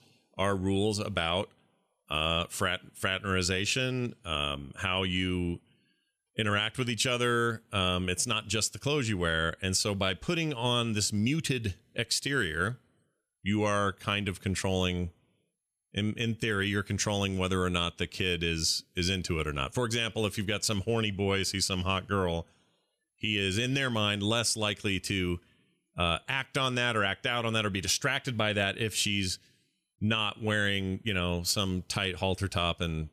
are rules about uh, frat fraternization, um, how you interact with each other. Um, it's not just the clothes you wear. And so, by putting on this muted exterior, you are kind of controlling. In, in theory, you're controlling whether or not the kid is is into it or not. For example, if you've got some horny boy, see some hot girl he is in their mind less likely to uh, act on that or act out on that or be distracted by that if she's not wearing you know some tight halter top and